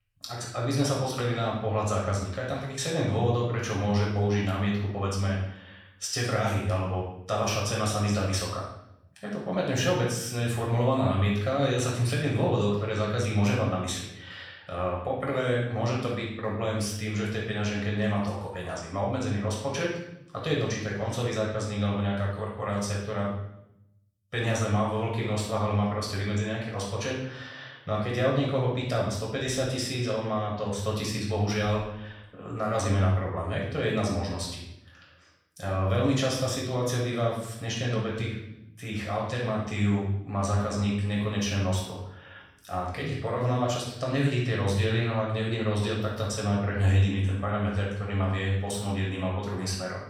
Ak, ak by sme sa pozreli na pohľad zákazníka, je tam takých 7 dôvodov, prečo môže použiť námietku, povedzme, ste drahí, alebo tá vaša cena sa mi zdá vysoká. Je to pomerne všeobecne formulovaná námietka. Je ja sa tým sedem dôvodov, ktoré zákazník môže mať na mysli. Poprvé, môže to byť problém s tým, že v tej peňaženke nemá toľko peňazí. Má obmedzený rozpočet a to je jedno, či to je koncový zákazník alebo nejaká korporácia, ktorá peniaze má vo veľkých množstvách, ale má proste vymedzený nejaký rozpočet. No a keď ja od niekoho pýtam 150 tisíc a on má na to 100 tisíc, bohužiaľ, narazíme na problém. He. To je jedna z možností. Veľmi častá situácia býva v dnešnej dobe tých, tých alternatív má zákazník nekonečné množstvo. A keď ich porovnáva, často tam nevidí tie rozdiely, no ak nevidím rozdiel, tak tá cena je pre mňa jediný ten parameter, ktorý ma vie posunúť jedným alebo druhým smerom.